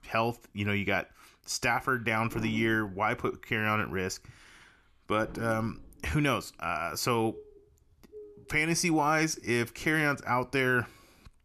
health. You know, you got Stafford down for the year. Why put on at risk? But um, who knows? Uh, so, fantasy wise, if Carrion's out there.